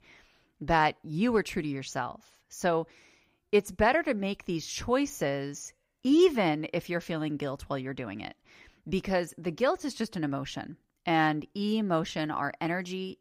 That you were true to yourself. So it's better to make these choices, even if you're feeling guilt while you're doing it, because the guilt is just an emotion and emotion are energy